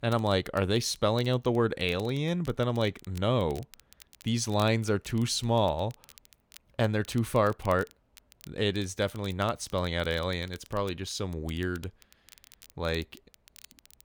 and i'm like are they spelling out the word alien but then i'm like no these lines are too small and they're too far apart it is definitely not spelling out alien it's probably just some weird like